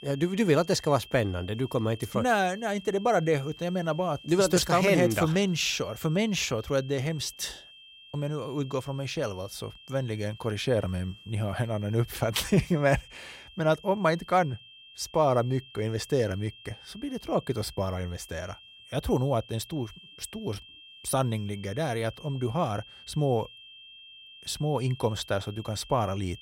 Ja, du, du vill att det ska vara spännande, du kommer inte ifrån... Nej, nej, inte det är det bara det. utan Jag menar bara att... Du vill att det ska, det ska hända. hända för, människor. för människor tror jag att det är hemskt... Om jag nu utgår från mig själv alltså, vänligen korrigera mig om ni har en annan uppfattning. Men, men att om man inte kan spara mycket och investera mycket så blir det tråkigt att spara och investera. Jag tror nog att en stor, stor sanning ligger där i att om du har små små inkomster så att du kan spara